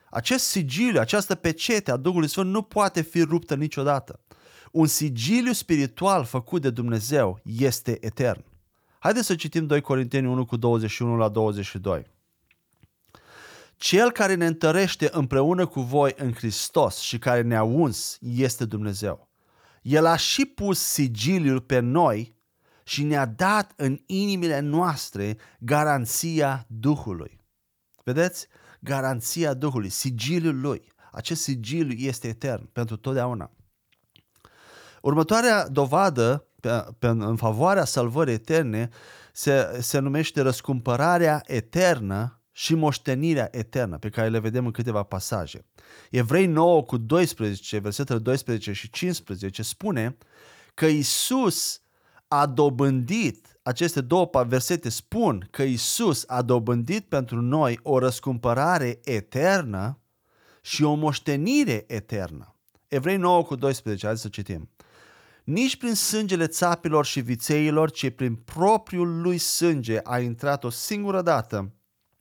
Acest sigiliu, această pecete a Duhului Sfânt nu poate fi ruptă niciodată. Un sigiliu spiritual făcut de Dumnezeu este etern. Haideți să citim 2 Corinteni 1 cu 21 la 22. Cel care ne întărește împreună cu voi în Hristos și care ne-a uns este Dumnezeu. El a și pus sigiliul pe noi și ne-a dat în inimile noastre garanția Duhului. Vedeți? Garanția Duhului, sigiliul Lui. Acest sigiliu este etern pentru totdeauna. Următoarea dovadă în favoarea salvării eterne se, se numește răscumpărarea eternă și moștenirea eternă, pe care le vedem în câteva pasaje. Evrei 9 cu 12, versetele 12 și 15, spune că Isus a dobândit, aceste două versete spun că Isus a dobândit pentru noi o răscumpărare eternă și o moștenire eternă. Evrei 9 cu 12, hai să citim. Nici prin sângele țapilor și vițeilor, ci prin propriul lui sânge a intrat o singură dată